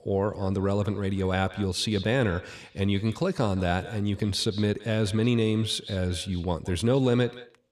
or on the Relevant Radio app, you'll see a banner and you can click on that and you can submit as as many names as you want. There's no limit.